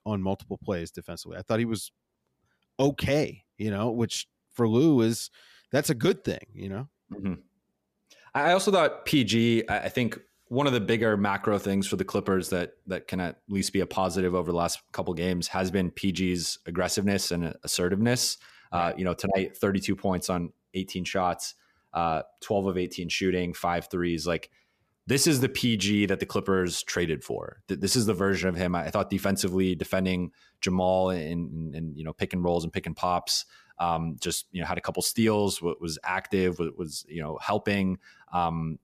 on multiple plays defensively i thought he was okay you know which for lou is that's a good thing you know mm-hmm. i also thought pg i think one of the bigger macro things for the clippers that that can at least be a positive over the last couple of games has been pg's aggressiveness and assertiveness yeah. uh, you know tonight 32 points on 18 shots uh, 12 of 18 shooting five threes like this is the PG that the Clippers traded for. This is the version of him, I thought, defensively defending Jamal and, you know, picking and rolls and picking and pops. Um, just, you know, had a couple steals, was active, was, you know, helping. Um,